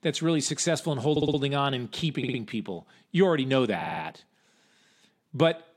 that's really successful in holding on and keeping people. You already know that. But